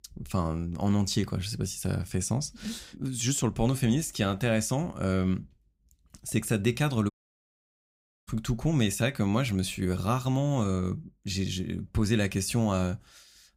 enfin en entier quoi, je sais pas si ça fait sens mmh. juste sur le porno féministe ce qui est intéressant euh, c'est que ça décadre le truc tout con mais c'est vrai que moi je me suis rarement, euh, j'ai, j'ai posé la question